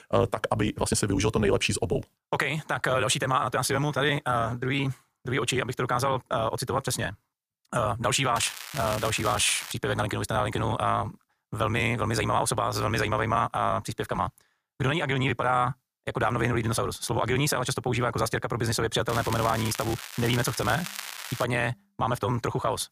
tak aby vlastně se využilo to nejlepší z obou. OK, tak uh, další téma, a na to já si vezmu tady uh, druhý, druhý oči, abych to dokázal uh, ocitovat přesně. Uh, další, váš, uh, další váš, příspěvek na LinkedInu. Vy jste na LinkedInu a uh, velmi, velmi, zajímavá osoba s velmi zajímavýma a uh, příspěvkama. Kdo není agilní, vypadá jako dávno vyhnulý dinosaurus. Slovo agilní se ale často používá jako zástěrka pro biznisově přijatelné pomenování stavu nevíme, co chceme, případně máme v tom trochu chaos.